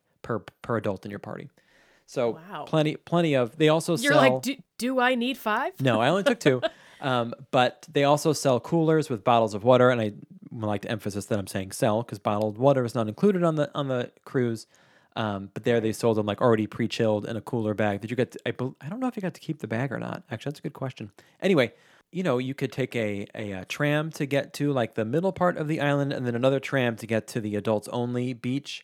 per per adult in your party, so wow. plenty, plenty of. They also you're sell. Like, do I need five? no, I only took two. Um, but they also sell coolers with bottles of water, and I like to emphasize that I'm saying sell because bottled water is not included on the on the cruise. Um, but there, they sold them like already pre chilled in a cooler bag. Did you get? To, I I don't know if you got to keep the bag or not. Actually, that's a good question. Anyway, you know, you could take a a, a tram to get to like the middle part of the island, and then another tram to get to the adults only beach.